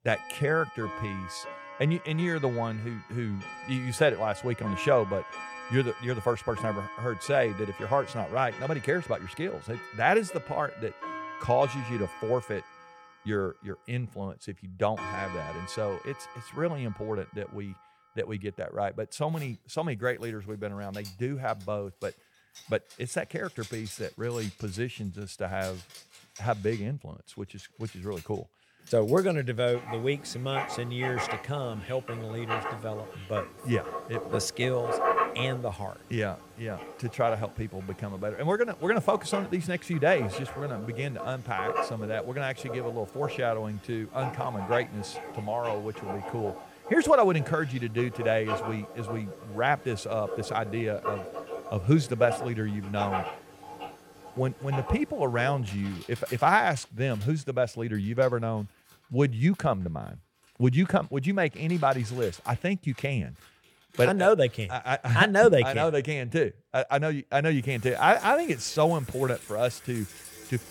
that character piece. And you and you're the one who who you said it last week on the show, but. You're the, you're the first person i've ever heard say that if your heart's not right nobody cares about your skills. It, that is the part that causes you to forfeit your your influence if you don't have that. And so it's it's really important that we that we get that right. But so many so many great leaders we've been around they do have both but but it's that character piece that really positions us to have have big influence, which is which is really cool. So we're going to devote the weeks and months and years to come helping leaders develop both. Yeah. It, the skills and the heart. Yeah. Yeah. To try to help people become a better. And we're gonna, we're gonna focus on it these next few days. Just we're gonna begin to unpack some of that. We're gonna actually give a little foreshadowing to uncommon greatness tomorrow, which will be cool. Here's what I would encourage you to do today as we as we wrap this up, this idea of of who's the best leader you've known. When when the people around you, if if I ask them who's the best leader you've ever known, would you come to mind? Would you come, would you make anybody's list? I think you can. But I know they can. I, I, I know they can. I know they can too. I, I know you I know you can too. I, I think it's so important for us to to